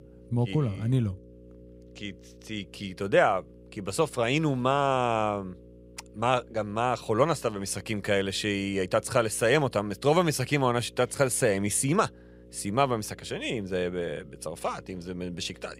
כמו כולם, אני לא. כי, כי, אתה יודע, כי בסוף ראינו מה, מה, גם מה חולון עשתה במשחקים כאלה שהיא הייתה צריכה לסיים אותם, את רוב המשחקים העונה הייתה צריכה לסיים, היא סיימה. סיימה במשחק השני, אם זה בצרפת, אם זה בשקטה,